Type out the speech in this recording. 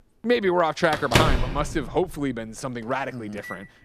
maybe we're off track or behind, but must have hopefully been something radically mm-hmm. different.